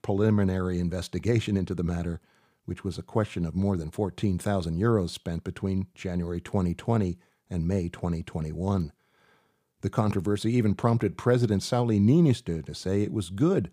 preliminary investigation into the matter, which was a question of more than 14,000 euros spent between January 2020 and May 2021. The controversy even prompted President Sauli Ninister to say it was good